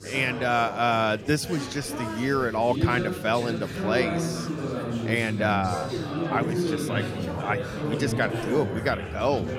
and uh, uh this was just the year it all kind of fell into place. And uh, I was just like, I, we just gotta do it. We gotta go.